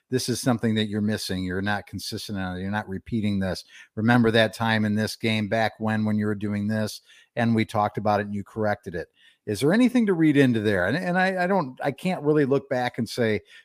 this is something that you're missing. You're not consistent on You're not repeating this. Remember that time in this game back when, when you were doing this and we talked about it and you corrected it? Is there anything to read into there? And, and I, I don't, I can't really look back and say